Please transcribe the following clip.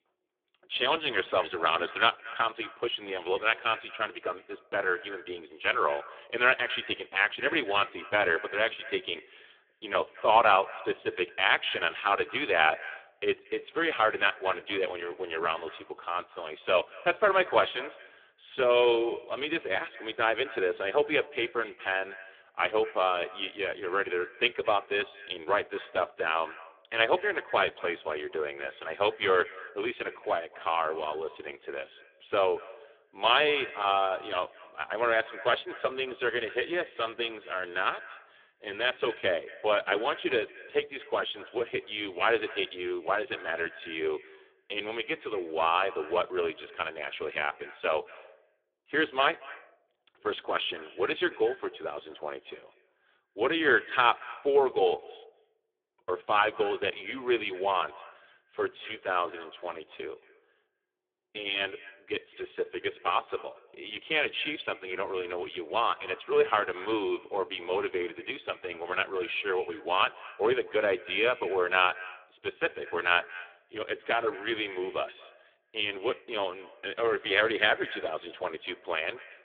challenging themselves around us they're not constantly pushing the envelope they're not constantly trying to become this better human beings in general and they're not actually taking action everybody wants to be better but they're actually taking you know, thought out specific action on how to do that. It's it's very hard to not want to do that when you're when you're around those people constantly. So that's part of my questions. So let me just ask, let me dive into this. And I hope you have paper and pen. I hope uh, you you're ready to think about this and write this stuff down. And I hope you're in a quiet place while you're doing this. And I hope you're at least in a quiet car while listening to this. So my, uh, you know, I want to ask some questions. Some things are going to hit you. Some things are not. And that's okay. But I want you to take these questions. What hit you? Why does it hit you? Why does it matter to you? And when we get to the why, the what really just kind of naturally happens. So here's my first question What is your goal for 2022? What are your top four goals or five goals that you really want for 2022? And get specific as possible. You can't achieve something you don't really know what you want. And it's really hard to move or be motivated to do something when we're not really sure what we want or we have a good idea, but we're not specific. We're not, you know, it's got to really move us. And what, you know, or if you already have your 2022 planned,